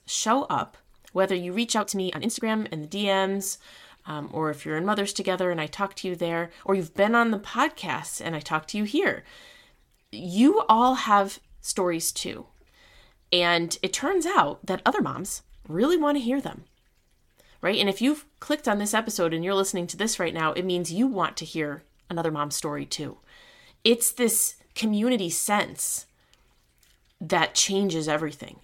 show up, whether you reach out to me on Instagram and the DMs. Um, or if you're in mothers together, and I talk to you there, or you've been on the podcast and I talk to you here, you all have stories too, and it turns out that other moms really want to hear them, right? And if you've clicked on this episode and you're listening to this right now, it means you want to hear another mom's story too. It's this community sense that changes everything,